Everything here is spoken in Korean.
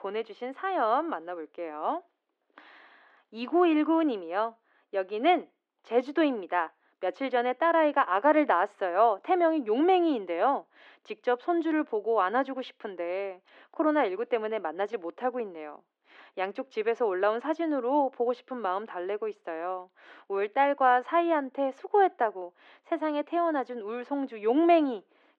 사연 만나볼게요. 2919 님이요. 여기는 제주도입니다. 며칠 전에 딸아이가 아가를 낳았어요. 태명이 용맹이인데요. 직접 손주를 보고 안아주고 싶은데 코로나19 때문에 만나지 못하고 있네요. 양쪽 집에서 올라온 사진으로 보고 싶은 마음 달래고 있어요. 우 딸과 사이한테 수고했다고 세상에 태어나준 울송주 용맹이